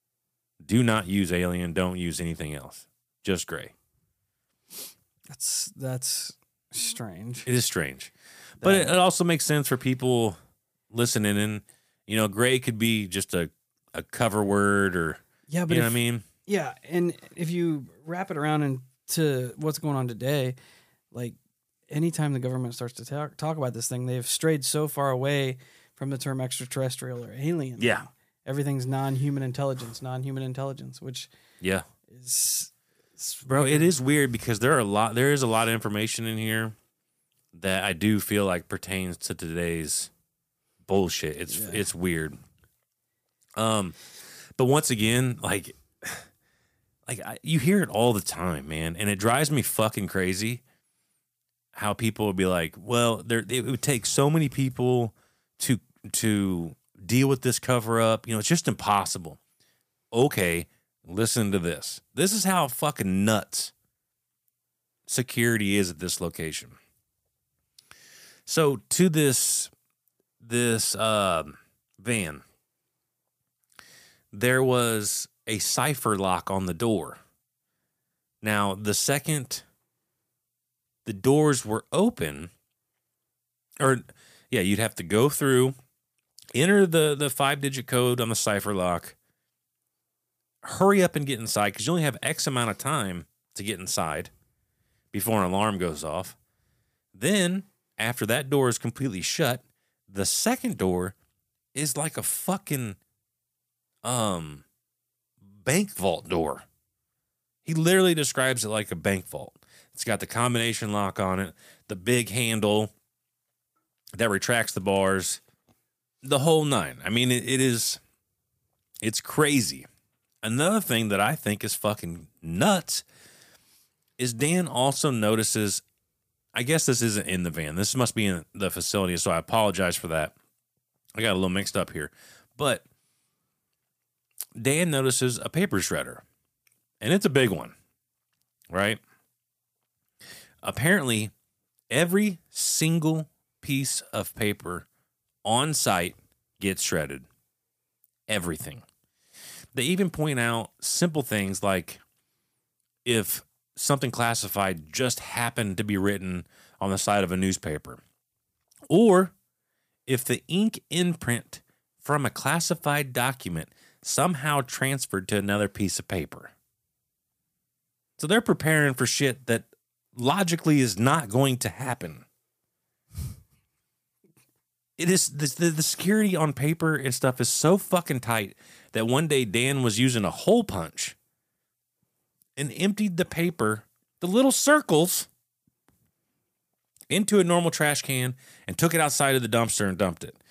do not use alien don't use anything else just gray that's that's strange it is strange that, but it also makes sense for people listening and you know gray could be just a, a cover word or yeah but you know what i mean yeah and if you wrap it around to what's going on today like Anytime the government starts to talk, talk about this thing, they have strayed so far away from the term extraterrestrial or alien. Yeah, thing. everything's non-human intelligence, non-human intelligence. Which yeah, is, is bro. Weird. It is weird because there are a lot. There is a lot of information in here that I do feel like pertains to today's bullshit. It's yeah. it's weird. Um, but once again, like, like I, you hear it all the time, man, and it drives me fucking crazy. How people would be like? Well, there, it would take so many people to, to deal with this cover up. You know, it's just impossible. Okay, listen to this. This is how fucking nuts security is at this location. So, to this this uh, van, there was a cipher lock on the door. Now, the second the doors were open or yeah you'd have to go through enter the, the five digit code on the cipher lock hurry up and get inside because you only have x amount of time to get inside before an alarm goes off then after that door is completely shut the second door is like a fucking um bank vault door he literally describes it like a bank vault it's got the combination lock on it, the big handle that retracts the bars, the whole nine. I mean, it is, it's crazy. Another thing that I think is fucking nuts is Dan also notices, I guess this isn't in the van. This must be in the facility. So I apologize for that. I got a little mixed up here, but Dan notices a paper shredder and it's a big one, right? Apparently, every single piece of paper on site gets shredded. Everything. They even point out simple things like if something classified just happened to be written on the side of a newspaper, or if the ink imprint from a classified document somehow transferred to another piece of paper. So they're preparing for shit that. Logically, is not going to happen. It is the the security on paper and stuff is so fucking tight that one day Dan was using a hole punch and emptied the paper, the little circles, into a normal trash can and took it outside of the dumpster and dumped it.